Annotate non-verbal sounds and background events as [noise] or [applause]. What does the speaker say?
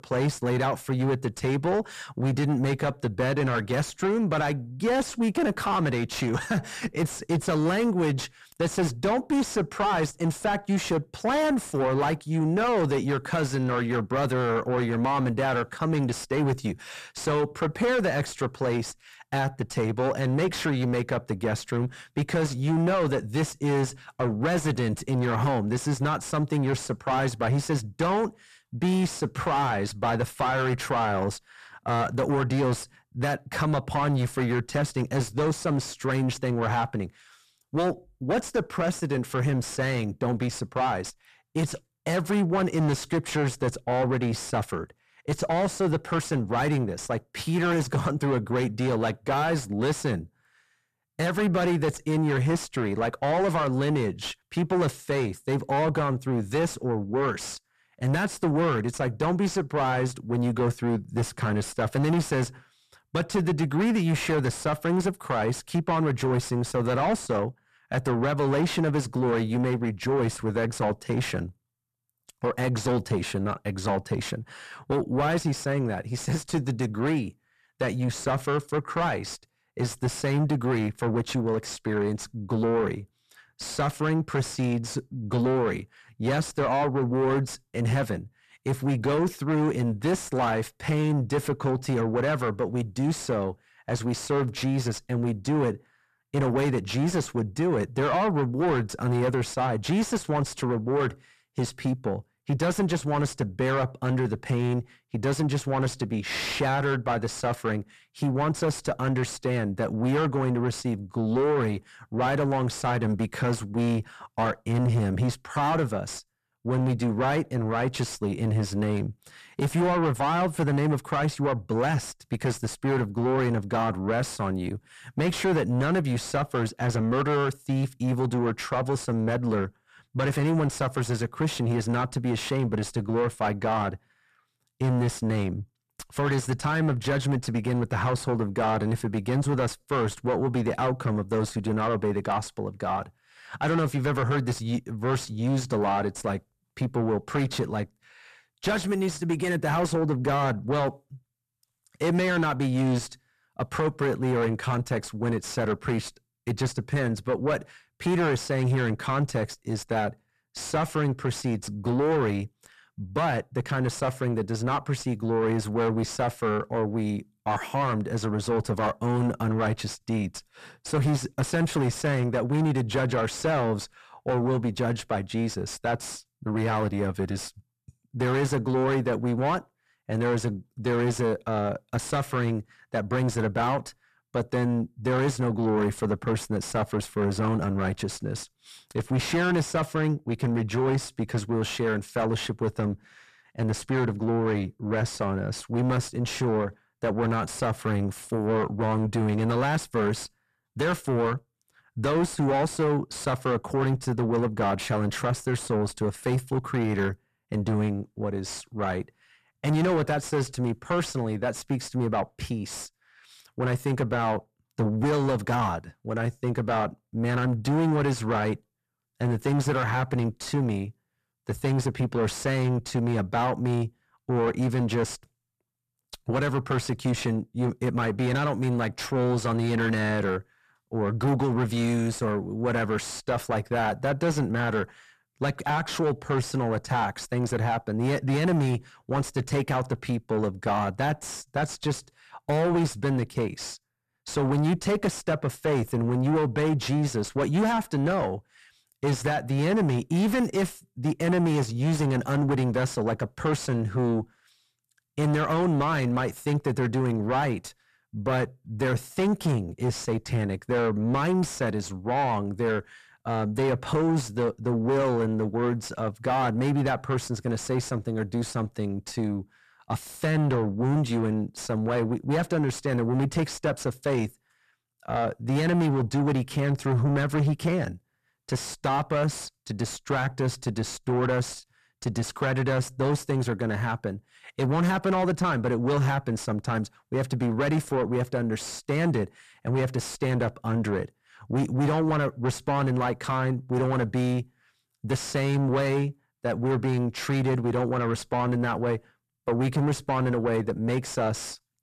place laid out for you at the table. We didn't make up the bed in our guest room, but I guess we can accommodate you. [laughs] it's it's a language that says don't be surprised. In fact, you should plan for like you know that your cousin or your brother or your mom and dad are coming to stay with you. So, prepare the extra place. At the table, and make sure you make up the guest room because you know that this is a resident in your home. This is not something you're surprised by. He says, Don't be surprised by the fiery trials, uh, the ordeals that come upon you for your testing as though some strange thing were happening. Well, what's the precedent for him saying, Don't be surprised? It's everyone in the scriptures that's already suffered. It's also the person writing this. Like, Peter has gone through a great deal. Like, guys, listen, everybody that's in your history, like all of our lineage, people of faith, they've all gone through this or worse. And that's the word. It's like, don't be surprised when you go through this kind of stuff. And then he says, but to the degree that you share the sufferings of Christ, keep on rejoicing so that also at the revelation of his glory, you may rejoice with exaltation. Or exaltation, not exaltation. Well, why is he saying that? He says, To the degree that you suffer for Christ is the same degree for which you will experience glory. Suffering precedes glory. Yes, there are rewards in heaven. If we go through in this life pain, difficulty, or whatever, but we do so as we serve Jesus and we do it in a way that Jesus would do it, there are rewards on the other side. Jesus wants to reward his people. He doesn't just want us to bear up under the pain. He doesn't just want us to be shattered by the suffering. He wants us to understand that we are going to receive glory right alongside him because we are in him. He's proud of us when we do right and righteously in his name. If you are reviled for the name of Christ, you are blessed because the spirit of glory and of God rests on you. Make sure that none of you suffers as a murderer, thief, evildoer, troublesome meddler. But if anyone suffers as a Christian, he is not to be ashamed, but is to glorify God in this name. For it is the time of judgment to begin with the household of God. And if it begins with us first, what will be the outcome of those who do not obey the gospel of God? I don't know if you've ever heard this verse used a lot. It's like people will preach it like judgment needs to begin at the household of God. Well, it may or not be used appropriately or in context when it's said or preached. It just depends. But what peter is saying here in context is that suffering precedes glory but the kind of suffering that does not precede glory is where we suffer or we are harmed as a result of our own unrighteous deeds so he's essentially saying that we need to judge ourselves or we'll be judged by jesus that's the reality of it is there is a glory that we want and there is a there is a, a, a suffering that brings it about but then there is no glory for the person that suffers for his own unrighteousness. If we share in his suffering, we can rejoice because we'll share in fellowship with him and the spirit of glory rests on us. We must ensure that we're not suffering for wrongdoing. In the last verse, therefore, those who also suffer according to the will of God shall entrust their souls to a faithful creator in doing what is right. And you know what that says to me personally? That speaks to me about peace when i think about the will of god when i think about man i'm doing what is right and the things that are happening to me the things that people are saying to me about me or even just whatever persecution you, it might be and i don't mean like trolls on the internet or or google reviews or whatever stuff like that that doesn't matter like actual personal attacks things that happen the, the enemy wants to take out the people of god that's that's just Always been the case. So when you take a step of faith and when you obey Jesus, what you have to know is that the enemy, even if the enemy is using an unwitting vessel, like a person who in their own mind might think that they're doing right, but their thinking is satanic, their mindset is wrong, they're, uh, they oppose the, the will and the words of God. Maybe that person's going to say something or do something to offend or wound you in some way we, we have to understand that when we take steps of faith uh, the enemy will do what he can through whomever he can to stop us to distract us to distort us to discredit us those things are going to happen it won't happen all the time but it will happen sometimes we have to be ready for it we have to understand it and we have to stand up under it we we don't want to respond in like kind we don't want to be the same way that we're being treated we don't want to respond in that way. But we can respond in a way that makes us